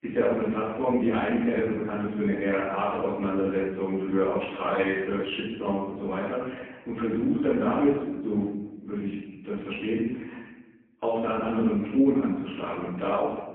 ist ja auf einer Plattform, die eigentlich eher dafür bekannt ist, für eine eher harte Auseinandersetzung, für auch Streit, für Shitstorms und so weiter, und versucht dann damit, so würde ich das verstehen, auch da einen anderen Ton anzuschlagen und da auch